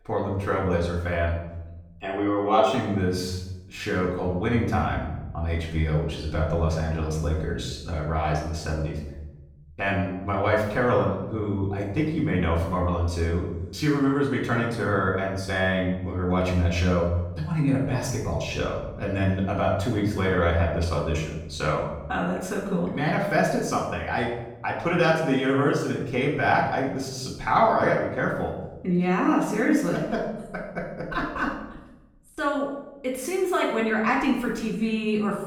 Portland Trailblazer fan, and we were watching this show called Winning Time on hbo which is about the los angeles lakers uh, rise in the 70s and my wife carolyn who i think you may know from oberlin too she remembers me turning to her and saying when we were watching that show i want to get a basketball show and then about two weeks later i had this audition so oh that's so cool it manifested something I, I put it out to the universe and it came back I this is some power i got to be careful yeah seriously so it seems like when you're acting for tv or